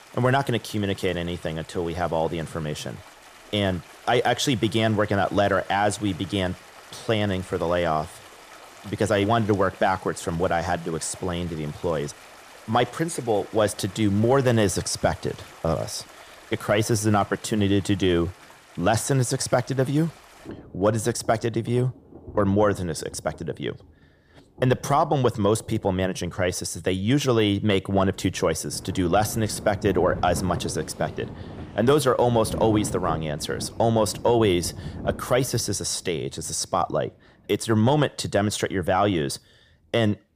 And we're not going to communicate anything until we have all the information. And I actually began working on that letter as we began planning for the layoff because I wanted to work backwards from what I had to explain to the employees. My principle was to do more than is expected of us. The crisis is an opportunity to do less than is expected of you, what is expected of you, or more than is expected of you. And the problem with most people managing crisis is they usually make one of two choices: to do less than expected or as much as expected. And those are almost always the wrong answers. Almost always, a crisis is a stage; it's a spotlight; it's your moment to demonstrate your values, and.